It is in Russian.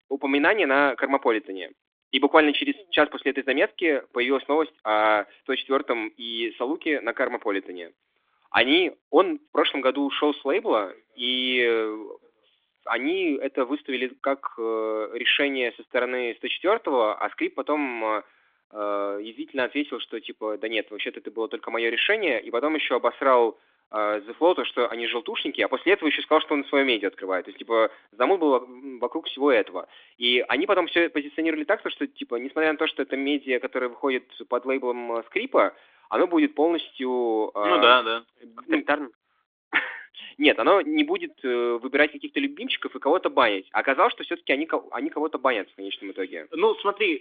упоминания на Кармополитане. И буквально через час после этой заметки появилась новость о 104 и Салуке на кармополитоне. Они... Он в прошлом году ушел с лейбла, и они это выставили как решение со стороны 104-го, а Скрип потом язвительно ответил, что типа, да нет, вообще-то это было только мое решение. И потом еще обосрал... The flow, то что они желтушники, а после этого еще сказал, что он свое медиа открывает. То есть, типа, замут был вокруг всего этого. И они потом все позиционировали так, что типа, несмотря на то, что это медиа, которая выходит под лейблом скрипа, оно будет полностью... Ну э- да, да. Авторитарно. Нет, оно не будет выбирать каких-то любимчиков и кого-то банить. Оказалось, что все-таки они кого-то банят в конечном итоге. Ну, смотри,